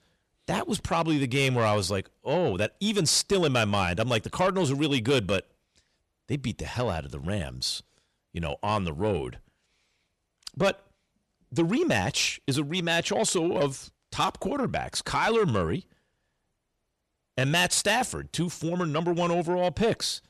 that was probably the game where I was like, oh, that even still in my mind, I'm like, the Cardinals are really good, but they beat the hell out of the Rams, you know, on the road. But the rematch is a rematch also of top quarterbacks, Kyler Murray and Matt Stafford, two former number one overall picks.